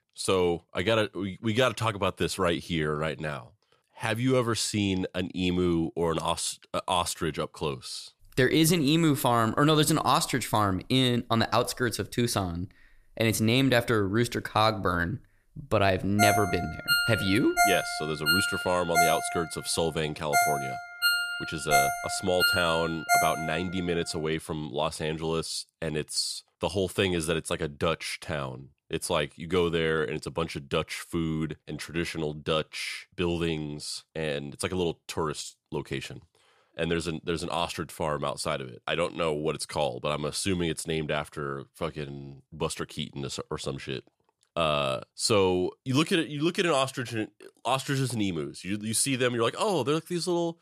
so I gotta we, we got to talk about this right here, right now. Have you ever seen an emu or an ostr- ostrich up close? There is an emu farm or no, there's an ostrich farm in on the outskirts of Tucson, and it's named after a Rooster Cogburn, but I've never been there. Have you? Yes. So there's a rooster farm on the outskirts of Solvang, California, which is a, a small town about ninety minutes away from Los Angeles. And it's the whole thing is that it's like a Dutch town. It's like you go there and it's a bunch of Dutch food and traditional Dutch buildings, and it's like a little tourist location. And there's an there's an ostrich farm outside of it. I don't know what it's called, but I'm assuming it's named after fucking Buster Keaton or some shit. Uh, so you look at it, you look at an ostrich. and Ostriches and emus. You you see them. You're like, oh, they're like these little.